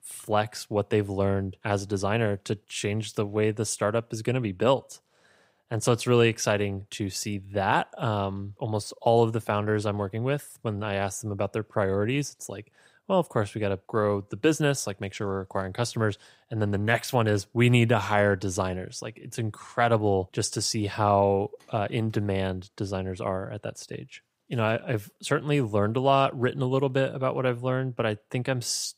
flex what they've learned as a designer to change the way the startup is going to be built. And so it's really exciting to see that. Um, almost all of the founders I'm working with, when I ask them about their priorities, it's like, Well, of course, we got to grow the business, like make sure we're acquiring customers. And then the next one is we need to hire designers. Like it's incredible just to see how uh, in demand designers are at that stage. You know, I've certainly learned a lot, written a little bit about what I've learned, but I think I'm